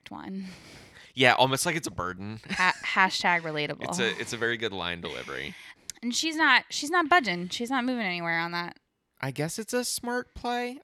one. Yeah, almost like it's a burden. Ha- hashtag relatable. it's a it's a very good line delivery. And she's not she's not budging. She's not moving anywhere on that. I guess it's a smart play.